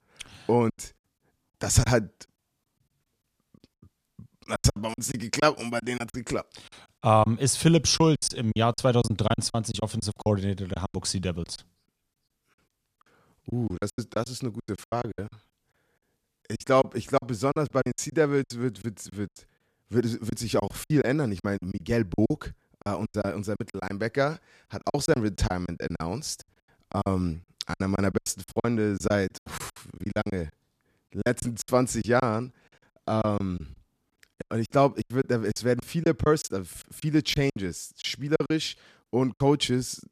Und das hat halt. Das hat bei uns nicht geklappt und bei denen hat es geklappt. Um, ist Philipp Schulz im Jahr 2023 Offensive Coordinator der Hamburg Sea Devils? Uh, das ist, das ist eine gute Frage. Ich glaube, ich glaub, besonders bei den Sea Devils wird, wird, wird, wird, wird, wird sich auch viel ändern. Ich meine, Miguel Bog, äh, unser unser linebacker hat auch sein Retirement announced. Ähm, einer meiner besten Freunde seit, uff, wie lange? Den letzten 20 Jahren. Ähm, ja, und ich glaube, ich es werden viele, Pers- viele Changes, spielerisch und coaches